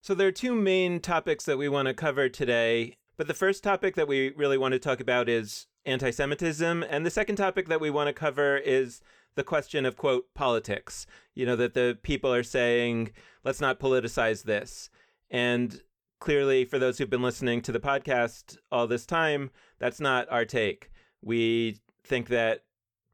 So there are two main topics that we want to cover today. But the first topic that we really want to talk about is anti Semitism. And the second topic that we want to cover is. The question of, quote, politics, you know, that the people are saying, let's not politicize this. And clearly, for those who've been listening to the podcast all this time, that's not our take. We think that